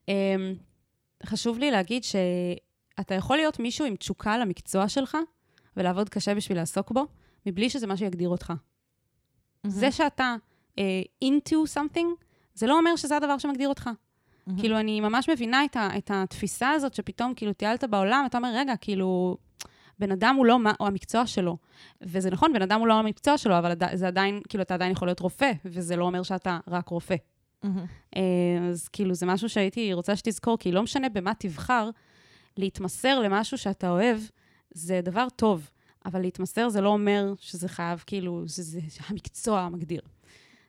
חשוב לי להגיד שאתה יכול להיות מישהו עם תשוקה למקצוע שלך, ולעבוד קשה בשביל לעסוק בו, מבלי שזה מה שיגדיר אותך. Mm-hmm. זה שאתה uh, into something, זה לא אומר שזה הדבר שמגדיר אותך. Mm-hmm. כאילו, אני ממש מבינה את, ה, את התפיסה הזאת, שפתאום כאילו טיילת בעולם, אתה אומר, רגע, כאילו... בן אדם הוא לא מה... או המקצוע שלו. וזה נכון, בן אדם הוא לא המקצוע שלו, אבל זה עדיין, כאילו, אתה עדיין יכול להיות רופא, וזה לא אומר שאתה רק רופא. Mm-hmm. אה, אז כאילו, זה משהו שהייתי רוצה שתזכור, כי לא משנה במה תבחר, להתמסר למשהו שאתה אוהב, זה דבר טוב, אבל להתמסר זה לא אומר שזה חייב, כאילו, שזה המקצוע המגדיר.